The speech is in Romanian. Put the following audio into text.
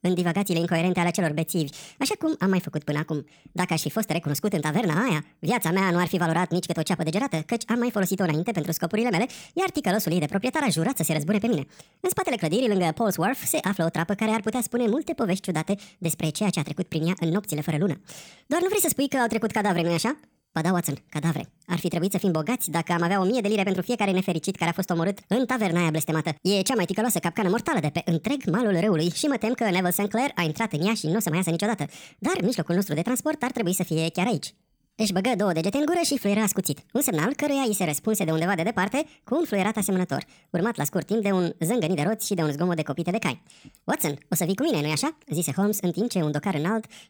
în divagațiile incoerente ale celor bețivi așa cum am mai făcut până acum dacă aș fi fost recunoscut în taverna aia, viața mea nu ar fi valorat nici cât o ceapă degerată, căci am mai folosit-o înainte pentru scopurile mele, iar ticălosul ei de proprietar a jurat să se răzbune pe mine. În spatele clădirii, lângă Paul's Wharf, se află o trapă care ar putea spune multe povești ciudate despre ceea ce a trecut prin ea în nopțile fără lună. Doar nu vrei să spui că au trecut cadavre, nu-i așa?" Bada Watson, cadavre." Ar fi trebuit să fim bogați dacă am avea o mie de lire pentru fiecare nefericit care a fost omorât în taverna aia blestemată. E cea mai ticăloasă capcană mortală de pe întreg malul râului și mă tem că Neville St. Clair a intrat în ea și nu o să mai iasă niciodată. Dar mijlocul nostru de transport ar trebui să fie chiar aici. Își băgă două degete în gură și fluieră ascuțit. Un semnal căruia i se răspunse de undeva de departe cu un fluierat asemănător urmat la scurt timp de un zângănit de roți și de un zgomot de copite de cai. Watson, o să vii cu mine, nu-i așa?" zise Holmes în timp ce un docar înalt